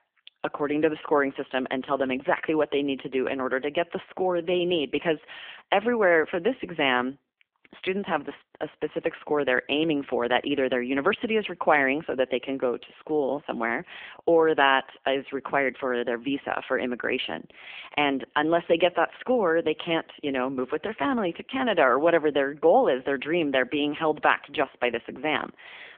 according to the scoring system and tell them exactly what they need to do in order to get the score they need because everywhere for this exam, students have this, a specific score they're aiming for that either their university is requiring so that they can go to school somewhere or that is required for their visa for immigration and unless they get that score they can't you know move with their family to canada or whatever their goal is their dream they're being held back just by this exam